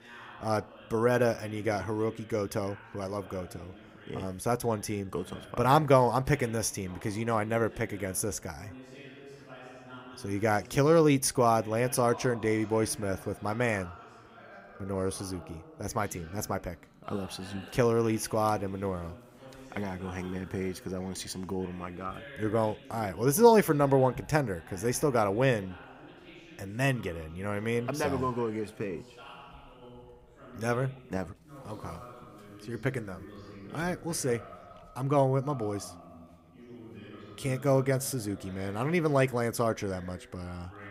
uh, Beretta, and you got Hiroki Goto, who I love Goto. Yeah. Um, so that's one team. Goto's but I'm going I'm picking this team because you know I never pick against this guy. So, you got Killer Elite Squad, Lance Archer, and Davey Boy Smith with my man, Minoru Suzuki. That's my team. That's my pick. I love Suzuki. Killer Elite Squad and Minoru. I got to go Hangman Page because I want to see some gold on my guy. You're going, all right. Well, this is only for number one contender because they still got to win and then get in. You know what I mean? I'm so. never going to go against Page. Never? Never. Okay. So, you're picking them. Yeah. All right. We'll see. I'm going with my boys. Can't go against Suzuki, man. I don't even like Lance Archer that much, but uh,